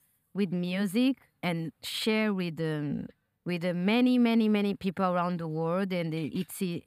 with music and share with um, with uh, many many many people around the world, and it's